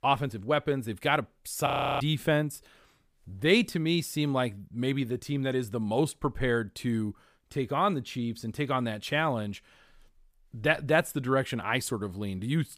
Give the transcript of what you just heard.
offensive weapons. They've got a solid defense. They to me seem like maybe the team that is the most prepared to take on the Chiefs and take on that challenge. That that's the direction I sort of lean. Do you